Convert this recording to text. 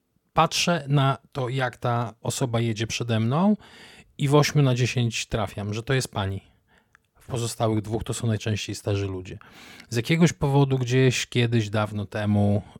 Patrzę na to, jak ta osoba jedzie przede mną, i w 8 na 10 trafiam, że to jest pani. W pozostałych dwóch to są najczęściej starzy ludzie. Z jakiegoś powodu, gdzieś, kiedyś, dawno temu,